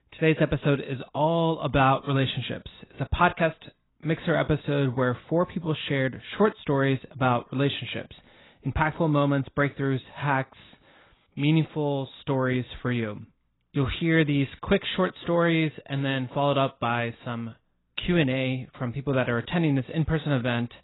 today's episode is all about relationships it's a podcast mixer episode where four people shared short stories about relationships impactful moments breakthroughs hacks meaningful stories for you you'll hear these quick short stories and then followed up by some q&a from people that are attending this in-person event